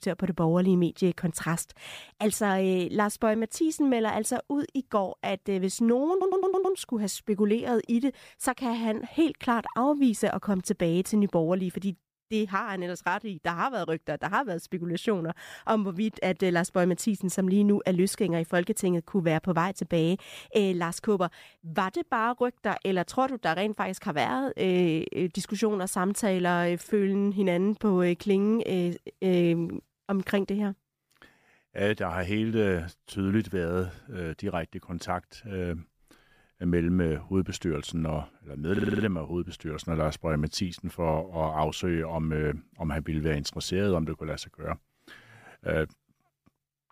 på det borgerlige medie Kontrast. Altså, ø, Lars Bøge Mathisen melder altså ud i går, at ø, hvis nogen skulle have spekuleret i det, så kan han helt klart afvise at komme tilbage til Nye fordi det har han ellers ret i. Der har været rygter, der har været spekulationer om hvorvidt, at Lars Bøge Mathisen, som lige nu er løsgænger i Folketinget, kunne være på vej tilbage. Eh, Lars Kåber, var det bare rygter, eller tror du, der rent faktisk har været eh, diskussioner, samtaler, følgen hinanden på eh, klingen eh, omkring det her? Ja, der har helt øh, tydeligt været øh, direkte kontakt øh mellem uh, medlemmer af hovedbestyrelsen og Lars Bøger og for at afsøge, om uh, om han ville være interesseret, om det kunne lade sig gøre. Uh,